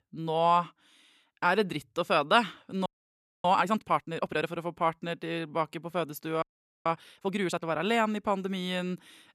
nå er det er dritt å føde. Nå er det ikke sant, opprøret for å få partner tilbake på fødestua. Folk gruer seg til å være alene i pandemien.